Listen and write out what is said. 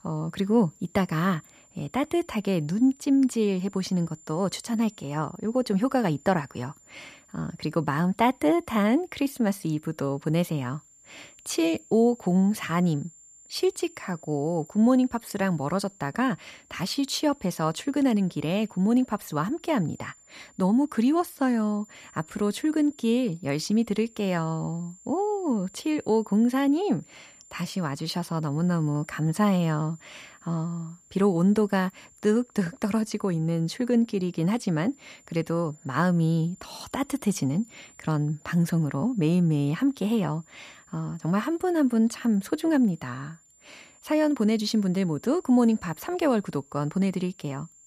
어, 그리고 이따가, 예, 따뜻하게 눈찜질 해보시는 것도 추천할게요. 요거 좀 효과가 있더라고요. 어, 그리고 마음 따뜻한 크리스마스 이브도 보내세요. 7504님. 실직하고 굿모닝 팝스랑 멀어졌다가 다시 취업해서 출근하는 길에 굿모닝 팝스와 함께 합니다. 너무 그리웠어요. 앞으로 출근길 열심히 들을게요. 오, 7504님. 다시 와주셔서 너무너무 감사해요. 어, 비록 온도가 뚝뚝 떨어지고 있는 출근길이긴 하지만, 그래도 마음이 더 따뜻해지는 그런 방송으로 매일매일 함께해요. 어, 정말 한분한분참 소중합니다. 사연 보내주신 분들 모두 굿모닝 밥 3개월 구독권 보내드릴게요.